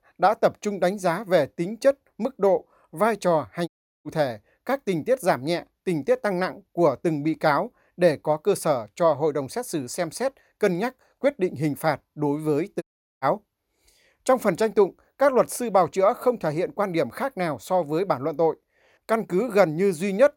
đã tập trung đánh giá về tính chất, mức độ, vai trò, hành thể, các tình tiết giảm nhẹ, tình tiết tăng nặng của từng bị cáo để có cơ sở cho hội đồng xét xử xem xét cân nhắc quyết định hình phạt đối với từng cáo. Trong phần tranh tụng, các luật sư bào chữa không thể hiện quan điểm khác nào so với bản luận tội. Căn cứ gần như duy nhất